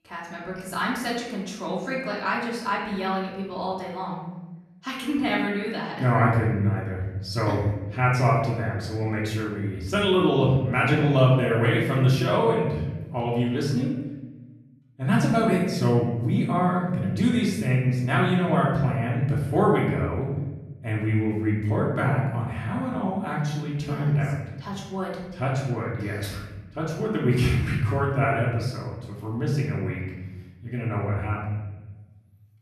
cast member because I'm such a control freak. Like I just, I'd be yelling at people all day long. I can never do that. No, I couldn't either. So. Hats off to them. So we'll make sure we send a little magical love their way from the show and all of you listening. And that's about it. So we are going to do these things. Now you know our plan before we go, and we will report back on how it all actually turned yes. out. Touch wood. Touch wood. Yes. Touch wood that we can record that episode. So if we're missing a week, you're going to know what happened.